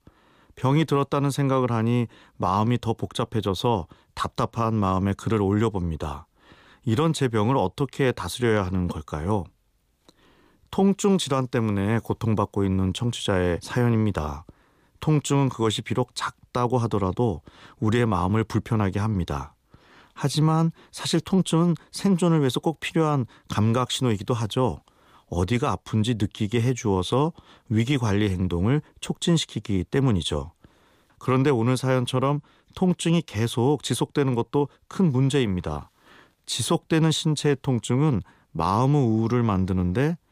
병이 들었다는 생각을 하니 마음이 더 복잡해져서 답답한 마음에 글을 올려봅니다. 이런 제 병을 어떻게 다스려야 하는 걸까요? 통증 질환 때문에 고통받고 있는 청취자의 사연입니다. 통증은 그것이 비록 작다고 하더라도 우리의 마음을 불편하게 합니다. 하지만 사실 통증은 생존을 위해서 꼭 필요한 감각신호이기도 하죠. 어디가 아픈지 느끼게 해주어서 위기관리 행동을 촉진시키기 때문이죠. 그런데 오늘 사연처럼 통증이 계속 지속되는 것도 큰 문제입니다. 지속되는 신체의 통증은 마음의 우울을 만드는데